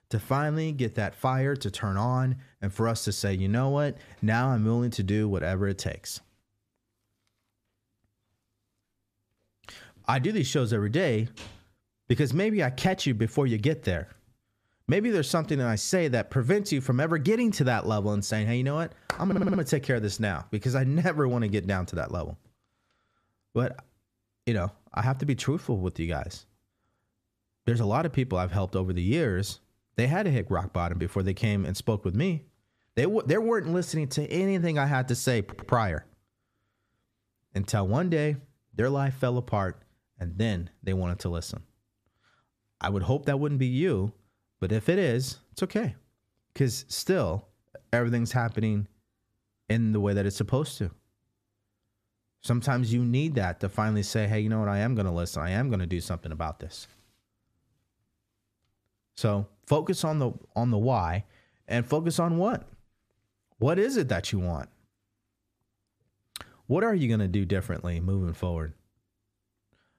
to finally get that fire to turn on and for us to say, you know what? Now I'm willing to do whatever it takes. I do these shows every day because maybe I catch you before you get there. Maybe there's something that I say that prevents you from ever getting to that level and saying, "Hey, you know what? I'm gonna take care of this now." Because I never want to get down to that level. But, you know, I have to be truthful with you guys. There's a lot of people I've helped over the years. They had to hit rock bottom before they came and spoke with me. They w- they weren't listening to anything I had to say prior until one day their life fell apart and then they wanted to listen. I would hope that wouldn't be you, but if it is, it's okay. Cuz still everything's happening in the way that it's supposed to. Sometimes you need that to finally say, "Hey, you know what? I am going to listen. I am going to do something about this." So, focus on the on the why and focus on what. What is it that you want? What are you going to do differently moving forward?